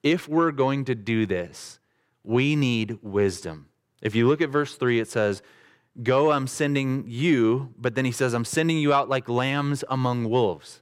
If we're going to do this, we need wisdom. If you look at verse three, it says, Go, I'm sending you. But then he says, I'm sending you out like lambs among wolves.